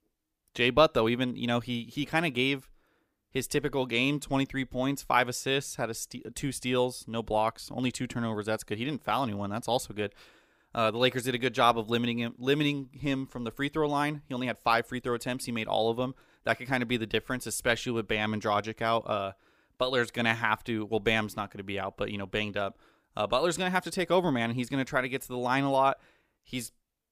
Jay Butt though, even you know he he kind of gave his typical game: twenty three points, five assists, had a st- two steals, no blocks, only two turnovers. That's good. He didn't foul anyone. That's also good. Uh, the Lakers did a good job of limiting him, limiting him from the free throw line. He only had five free throw attempts. He made all of them. That could kind of be the difference, especially with Bam and Drogic out. Uh, Butler's going to have to. Well, Bam's not going to be out, but you know, banged up. Uh, Butler's going to have to take over, man. He's going to try to get to the line a lot. He's.